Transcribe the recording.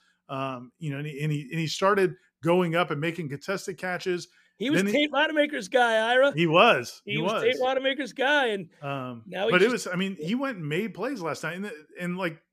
Um, you know, and he, and, he, and he started going up and making contested catches. He then was he, Tate Watermaker's guy, Ira. He was. He, he was, was Tate Watermaker's guy, and um, now he But just- it was. I mean, he went and made plays last night. And, and like